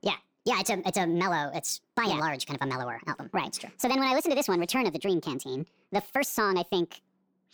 Yeah, yeah. It's a it's a mellow. It's by yeah. and large kind of a mellower album, right? It's true. So then when I listen to this one, "Return of the Dream Canteen," the first song I think